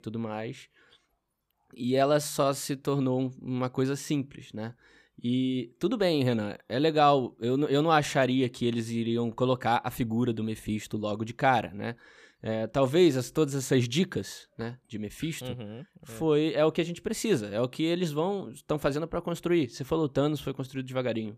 tudo mais. E ela só se tornou uma coisa simples, né? E tudo bem, Renan, é legal. Eu, eu não acharia que eles iriam colocar a figura do Mephisto logo de cara, né? É, talvez as, todas essas dicas né, de Mephisto uhum, é. Foi, é o que a gente precisa, é o que eles vão estão fazendo para construir. Se for Thanos, foi construído devagarinho,